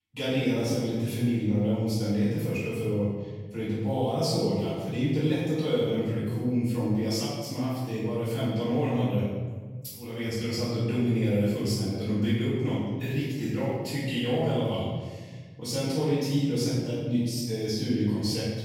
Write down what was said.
gardera sig med lite förmildrande omständigheter först då, för, att, för att inte bara såga. För Det är ju inte lätt att ta över en produktion från Viasat som har haft det i 15 år. de hade det. Ola Venström, satt och dominerade fullständigt och de byggde upp något riktigt bra. tycker jag i alla fall. Och Sen tar det ju tid att sätta ett nytt